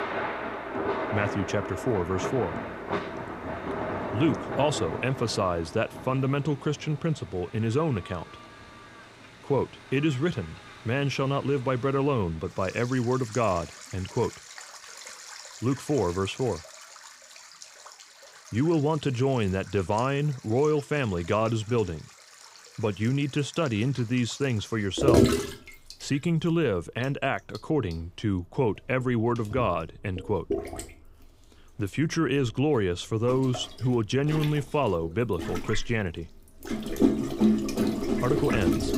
Matthew chapter four, verse four. Luke also emphasized that fundamental Christian principle in his own account. Quote, it is written, "Man shall not live by bread alone, but by every word of God." End quote. Luke four verse four. You will want to join that divine royal family God is building, but you need to study into these things for yourself, seeking to live and act according to quote, every word of God. End quote. The future is glorious for those who will genuinely follow biblical Christianity. Article ends.